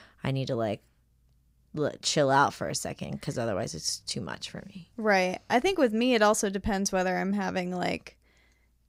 I need to like l- chill out for a second because otherwise it's too much for me. Right. I think with me it also depends whether I'm having like